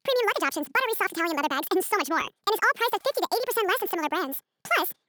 premium luggage options, buttery soft Italian leather bags, and so much more. And it's all priced at 50 to 80% less than similar brands. Plus,